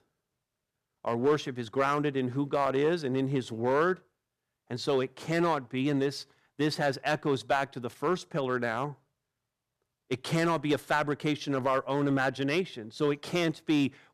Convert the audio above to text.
our worship is grounded in who god is and in his word and so it cannot be and this, this has echoes back to the first pillar now it cannot be a fabrication of our own imagination so it can't be